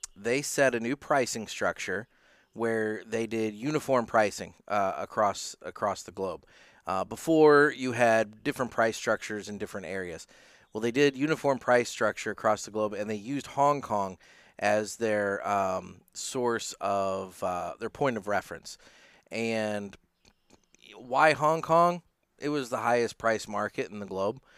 they set a new pricing structure where they did uniform pricing uh, across across the globe uh, before you had different price structures in different areas. Well, they did uniform price structure across the globe and they used Hong Kong as their um, source of uh, their point of reference. And why Hong Kong? It was the highest price market in the globe.